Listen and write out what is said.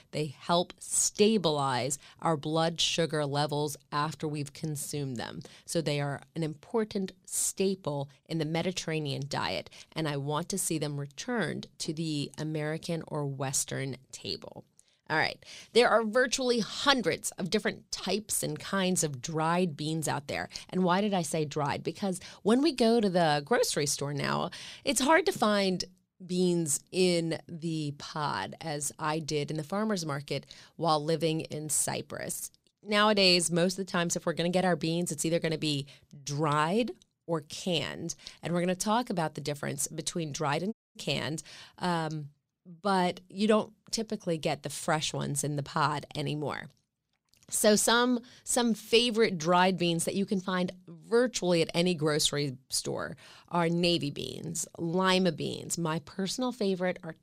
They help stabilize our blood sugar levels after we've consumed them. So, they are an important staple in the Mediterranean diet, and I want to see them returned to the American or Western table. All right, there are virtually hundreds of different types and kinds of dried beans out there. And why did I say dried? Because when we go to the grocery store now, it's hard to find beans in the pod, as I did in the farmer's market while living in Cyprus. Nowadays, most of the times, so if we're gonna get our beans, it's either gonna be dried or canned. And we're gonna talk about the difference between dried and canned. Um, but you don't typically get the fresh ones in the pod anymore. So some some favorite dried beans that you can find virtually at any grocery store are navy beans, lima beans. My personal favorite are